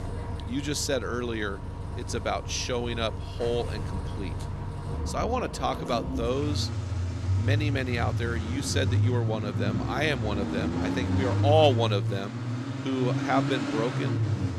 you just said earlier it's about showing up whole and complete. So I want to talk about those many, many out there. You said that you are one of them. I am one of them. I think we are all one of them who have been broken